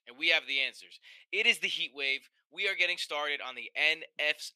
and we have the answers. It is the heat wave. We are getting started on the